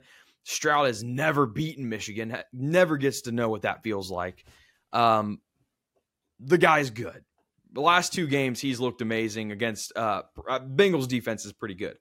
stroud has never beaten michigan never gets to know what that feels like um the guy's good. The last two games, he's looked amazing. Against uh Bengals defense is pretty good.